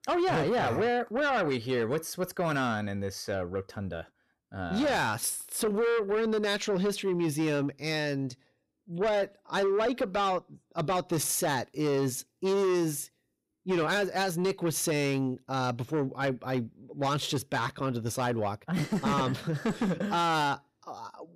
Oh yeah, yeah. um, where where are we here? What's what's going on in this uh, rotunda? Uh, yeah. So we're we're in the natural history museum, and what I like about about this set is it is you know as as Nick was saying uh, before I I launched us back onto the sidewalk um. Uh, uh,